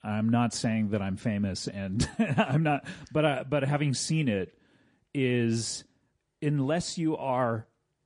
i'm not saying that i'm famous and i'm not, but uh, but having seen it, is unless you are